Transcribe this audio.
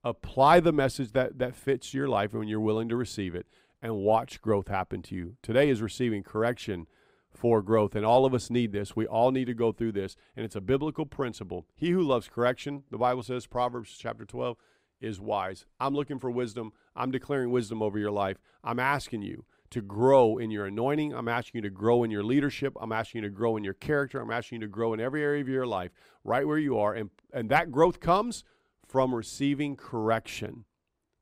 Apply the message that, that fits your life when you're willing to receive it and watch growth happen to you. Today is receiving correction for growth, and all of us need this. We all need to go through this, and it's a biblical principle. He who loves correction, the Bible says, Proverbs chapter 12, is wise. I'm looking for wisdom. I'm declaring wisdom over your life. I'm asking you to grow in your anointing. I'm asking you to grow in your leadership. I'm asking you to grow in your character. I'm asking you to grow in every area of your life right where you are, and, and that growth comes from receiving correction